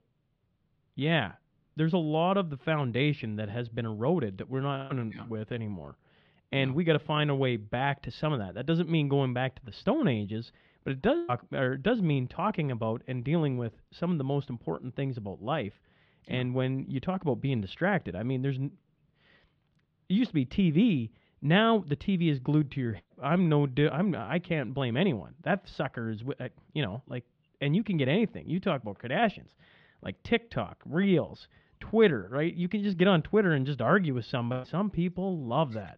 yeah, there's a lot of the foundation that has been eroded that we're not yeah. with anymore. And we got to find a way back to some of that. That doesn't mean going back to the Stone Ages, but it does Or it does mean talking about and dealing with some of the most important things about life. And when you talk about being distracted, I mean, there's. It used to be TV. Now the TV is glued to your I'm no I'm, I can't blame anyone. That sucker is, you know, like. And you can get anything. You talk about Kardashians, like TikTok, Reels, Twitter, right? You can just get on Twitter and just argue with somebody. Some people love